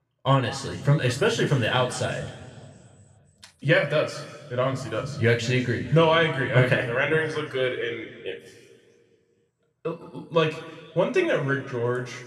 honestly from especially from the outside yeah it does it honestly does you actually agree no i agree I okay agree. the renderings look good and it f- like one thing that rick george